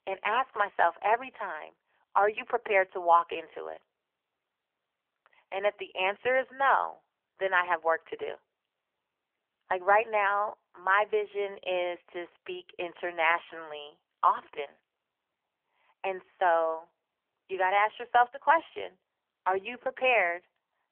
and ask myself every time are you prepared to walk into it and if the answer is no then I have work to do. Like right now, my vision is to speak internationally often. And so you got to ask yourself the question are you prepared